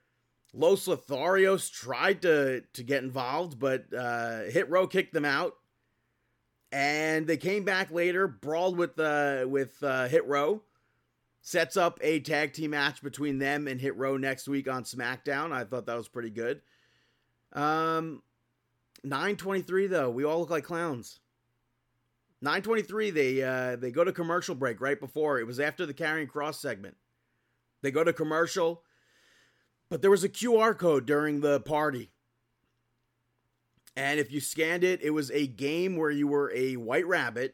Los Lotharios tried to, to get involved, but uh, Hit Row kicked them out and they came back later brawled with uh with uh hit row sets up a tag team match between them and hit row next week on smackdown i thought that was pretty good um 923 though we all look like clowns 923 they uh they go to commercial break right before it was after the carrying cross segment they go to commercial but there was a qr code during the party and if you scanned it it was a game where you were a white rabbit